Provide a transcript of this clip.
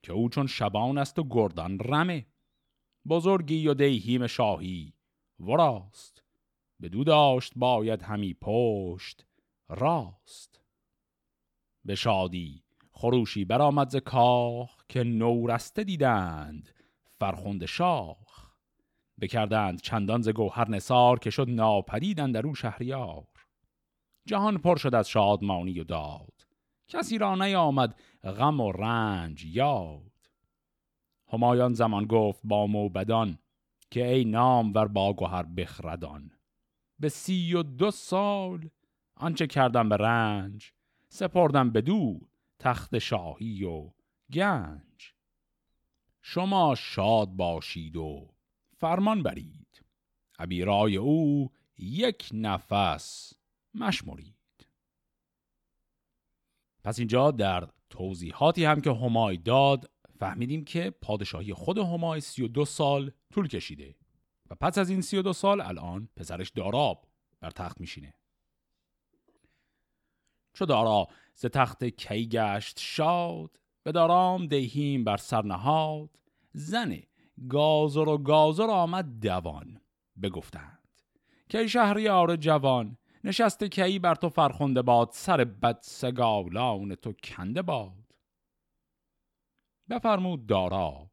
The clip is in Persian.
که او چون شبان است و گردان رمه بزرگی و دیهیم شاهی وراست به دوداشت داشت باید همی پشت راست به شادی خروشی برآمد ز کاخ که نورسته دیدند فرخند شاه بکردند چندان ز گوهر نصار که شد ناپدیدن در او شهریار جهان پر شد از شادمانی و داد کسی را نیامد غم و رنج یاد همایان زمان گفت با موبدان که ای نام ور با گوهر بخردان به سی و دو سال آنچه کردم به رنج سپردم به دو تخت شاهی و گنج شما شاد باشید و فرمان برید عبیرای او یک نفس مشمورید. پس اینجا در توضیحاتی هم که همای داد فهمیدیم که پادشاهی خود همای سی و دو سال طول کشیده و پس از این سی و دو سال الان پسرش داراب بر تخت میشینه چو دارا ز تخت کی گشت شاد به دارام دهیم بر سرنهاد زنه گازر و گازر آمد دوان بگفتند که شهریار جوان نشسته کهی بر تو فرخونده باد سر بد سگاولان تو کنده باد بفرمود دارا